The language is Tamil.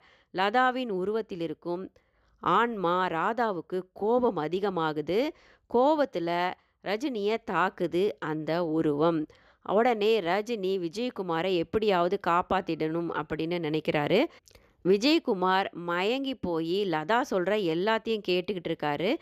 லதாவின் உருவத்தில் இருக்கும் ஆன்மா ராதாவுக்கு கோபம் அதிகமாகுது கோபத்தில் ரஜினியை தாக்குது அந்த உருவம் உடனே ரஜினி விஜயகுமாரை எப்படியாவது காப்பாற்றிடணும் அப்படின்னு நினைக்கிறாரு விஜயகுமார் மயங்கி போய் லதா சொல்கிற எல்லாத்தையும் கேட்டுக்கிட்டு இருக்காரு